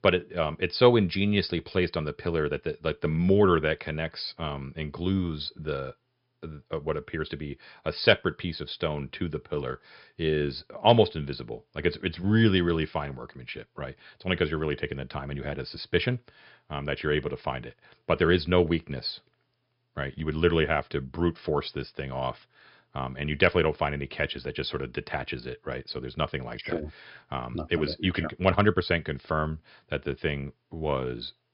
but um, it's so ingeniously placed on the pillar that, like, the mortar that connects um, and glues the the, what appears to be a separate piece of stone to the pillar is almost invisible. Like it's it's really really fine workmanship, right? It's only because you're really taking the time and you had a suspicion um, that you're able to find it, but there is no weakness, right? You would literally have to brute force this thing off. Um, and you definitely don't find any catches that just sort of detaches it right so there's nothing like sure. that um, nothing it was like that. you can sure. 100% confirm that the thing was